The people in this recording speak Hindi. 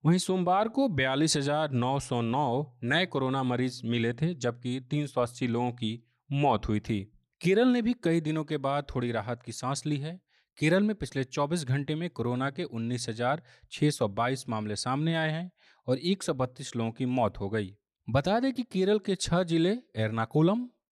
वहीं सोमवार को बयालीस हजार नौ सौ नौ नए कोरोना मरीज मिले थे जबकि तीन सौ अस्सी लोगों की मौत हुई थी केरल ने भी कई दिनों के बाद थोड़ी राहत की सांस ली है केरल में पिछले 24 घंटे में कोरोना के 19,622 मामले सामने आए हैं और 132 लोगों की मौत हो गई बता दें कि केरल के छह जिले एर्नाकुलम